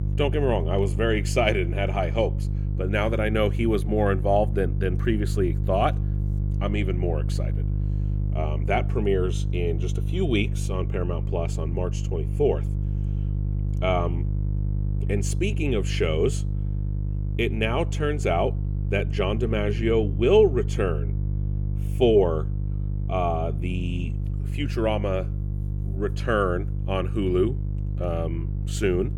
Don't get me wrong, I was very excited and had high hopes. But now that I know he was more involved than, than previously thought, I'm even more excited. Um, that premieres in just a few weeks on Paramount Plus on March 24th. Um, and speaking of shows, it now turns out that John DiMaggio will return. For uh, the Futurama return on Hulu um, soon.